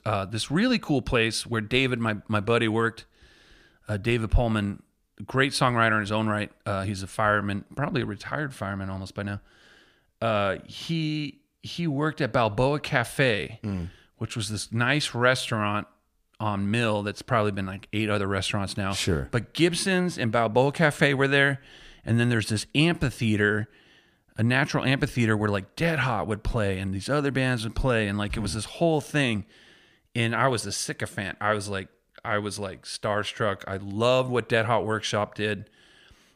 uh, this really cool place where david my my buddy worked uh, david pullman great songwriter in his own right uh, he's a fireman probably a retired fireman almost by now uh, he, he worked at balboa cafe mm. which was this nice restaurant on Mill, that's probably been like eight other restaurants now. Sure. But Gibson's and Balboa Cafe were there. And then there's this amphitheater, a natural amphitheater where like Dead Hot would play and these other bands would play. And like mm-hmm. it was this whole thing. And I was a sycophant. I was like, I was like starstruck. I love what Dead Hot Workshop did.